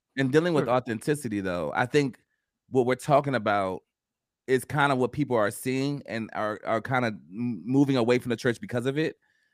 sure. with authenticity though i think what we're talking about is kind of what people are seeing and are are kind of moving away from the church because of it